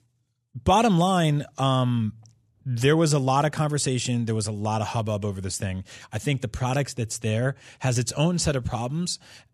bottom line um, there was a lot of conversation there was a lot of hubbub over this thing I think the products that's there has its own set of problems